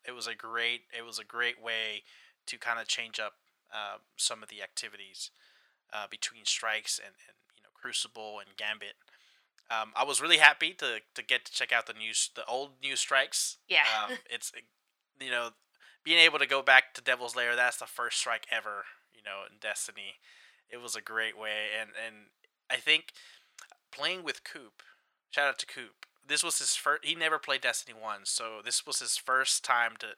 it was a great it was a great way to kind of change up uh some of the activities uh between strikes and and you know crucible and gambit um I was really happy to to get to check out the new the old new strikes yeah um it's You know, being able to go back to Devil's Lair—that's the first strike ever. You know, in Destiny, it was a great way. And and I think playing with Coop, shout out to Coop. This was his first—he never played Destiny One, so this was his first time to